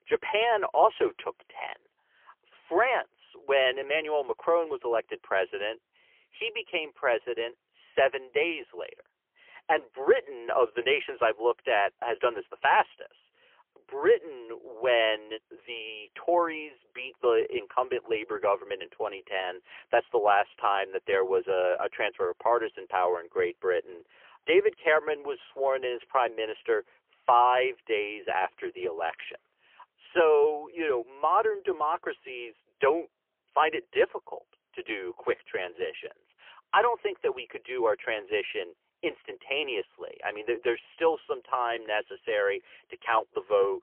Japan also took 10. France, when Emmanuel Macron was elected president, he became president seven days later. And Britain, of the nations I've looked at, has done this the fastest. Britain, when the Tories beat the incumbent Labor government in 2010, that's the last time that there was a, a transfer of partisan power in Great Britain. David Cameron was sworn in as prime minister five days after the election. So, you know, modern democracies don't find it difficult. To do quick transitions, I don't think that we could do our transition instantaneously. I mean, there, there's still some time necessary to count the